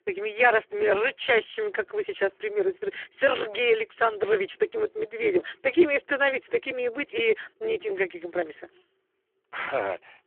такими яростными, рычащими, как вы сейчас пример Сергей Александрович, таким вот медведем, такими становиться, такими и быть, и не эти никакие компромиссы. <сёк_>